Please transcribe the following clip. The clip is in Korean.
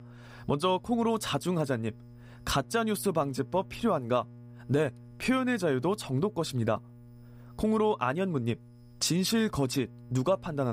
먼저, 콩으로 자중하자님. 가짜뉴스 방지법 필요한가? 네, 표현의 자유도 정도 것입니다. 콩으로 안현문님. 진실 거짓, 누가